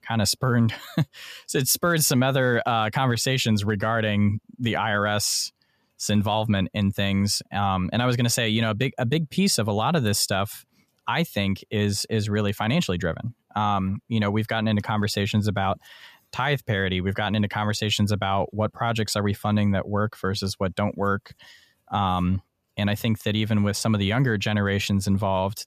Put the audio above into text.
kind of spurned so it spurred some other uh, conversations regarding the IRS's involvement in things. Um, and I was going to say, you know, a big a big piece of a lot of this stuff, I think, is is really financially driven. Um, you know, we've gotten into conversations about tithe parity. We've gotten into conversations about what projects are we funding that work versus what don't work. Um, and I think that even with some of the younger generations involved,